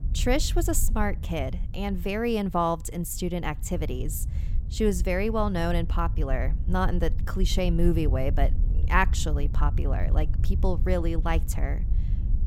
Trish was a smart kid and very involved in student activities. She was very well known and popular, not in the cliche movie way, but actually popular. Like people really liked her.